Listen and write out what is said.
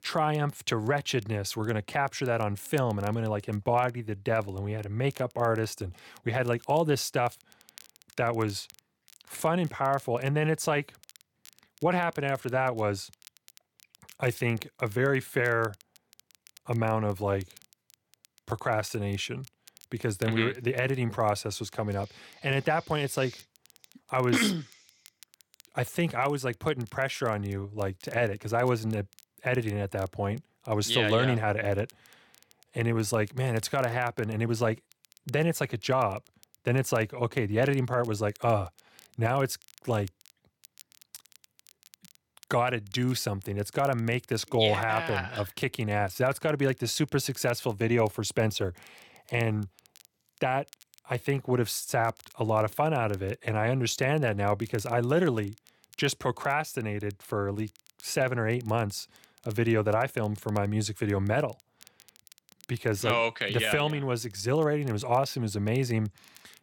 triumph to wretchedness we're gonna capture that on film and i'm gonna like embody the devil and we had a makeup artist and we had like all this stuff that was fun and powerful and then it's like what happened after that was i think a very fair amount of like procrastination because then mm-hmm. we were, the editing process was coming up and at that point it's like i was i think i was like putting pressure on you like to edit cuz i wasn't editing at that point i was still yeah, learning yeah. how to edit and it was like man it's got to happen and it was like then it's like a job then it's like okay the editing part was like oh uh, now it's like Got to do something. It's got to make this goal yeah. happen of kicking ass. That's got to be like the super successful video for Spencer. And that I think would have sapped a lot of fun out of it. And I understand that now because I literally just procrastinated for at least seven or eight months a video that I filmed for my music video, Metal, because oh, okay. the yeah, filming yeah. was exhilarating. It was awesome. It was amazing.